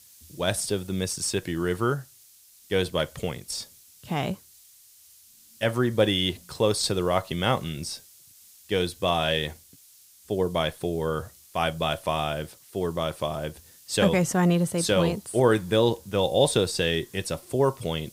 west of the Mississippi River, goes by points. Okay. Everybody close to the Rocky Mountains goes by four by four five by five four by five so okay, so i need to say so, points or they'll they'll also say it's a four point